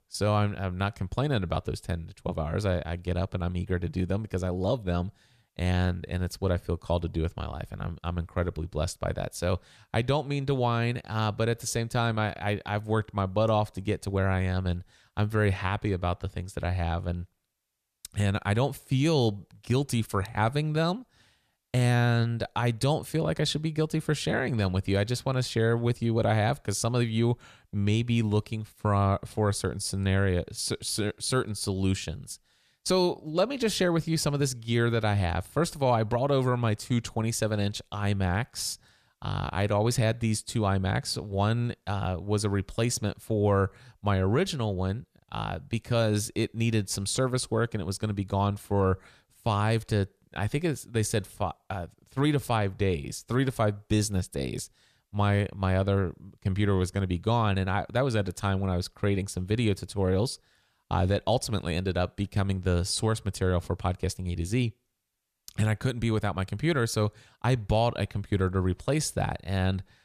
so i'm, I'm not complaining about those 10 to 12 hours I, I get up and i'm eager to do them because i love them and and it's what i feel called to do with my life and i'm, I'm incredibly blessed by that so i don't mean to whine uh, but at the same time I, I i've worked my butt off to get to where i am and i'm very happy about the things that i have and and I don't feel guilty for having them, and I don't feel like I should be guilty for sharing them with you. I just want to share with you what I have because some of you may be looking for for a certain scenario, certain solutions. So let me just share with you some of this gear that I have. First of all, I brought over my two 27-inch IMAX. Uh, I'd always had these two IMAX. One uh, was a replacement for my original one. Uh, Because it needed some service work, and it was going to be gone for five to—I think it's—they said uh, three to five days, three to five business days. My my other computer was going to be gone, and that was at a time when I was creating some video tutorials uh, that ultimately ended up becoming the source material for Podcasting A to Z. And I couldn't be without my computer, so I bought a computer to replace that and.